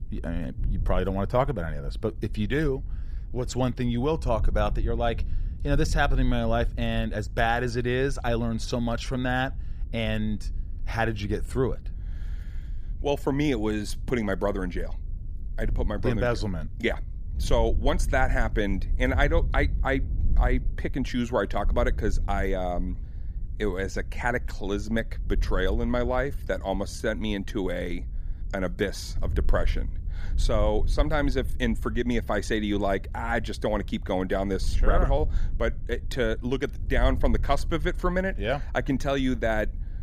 I mean, you probably don't want to talk about any of this, but if you do, what's one thing you will talk about that you're like, you know, this happened in my life and as bad as it is, I learned so much from that. And how did you get through it? Well, for me, it was putting my brother in jail i to put my brain embezzlement. Care. Yeah. So once that happened, and I don't I I I pick and choose where I talk about it because I um it was a cataclysmic betrayal in my life that almost sent me into a an abyss of depression. So sometimes if and forgive me if I say to you like, I just don't want to keep going down this sure. rabbit hole, but it, to look at down from the cusp of it for a minute, yeah, I can tell you that.